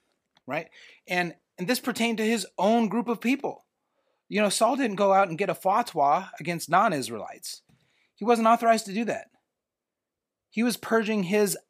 right? And, and this pertained to his own group of people. You know, Saul didn't go out and get a fatwa against non Israelites. He wasn't authorized to do that. He was purging his